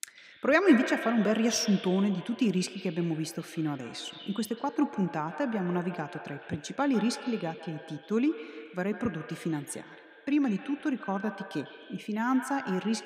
Proviamo invece a fare un bel riassuntone di tutti i rischi che abbiamo visto fino adesso. In queste quattro puntate abbiamo navigato tra i principali rischi legati ai titoli ovvero ai prodotti finanziari. Prima di tutto ricordati che in finanza il